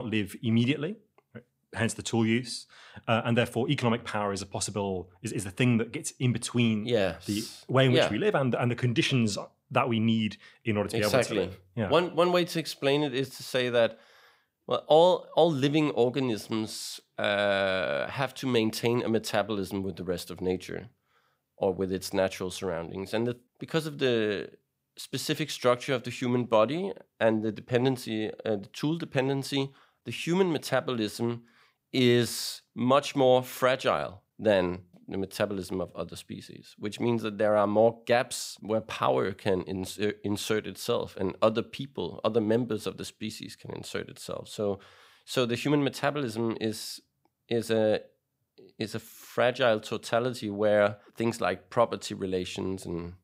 live immediately. Hence the tool use. Uh, and therefore, economic power is a possible is, is the thing that gets in between yes. the way in which yeah. we live and, and the conditions that we need in order to exactly. be able to live. Yeah. One, one way to explain it is to say that well, all, all living organisms uh, have to maintain a metabolism with the rest of nature or with its natural surroundings. And the, because of the specific structure of the human body and the dependency, uh, the tool dependency, the human metabolism is much more fragile than the metabolism of other species which means that there are more gaps where power can inser- insert itself and other people other members of the species can insert itself so so the human metabolism is is a is a fragile totality where things like property relations and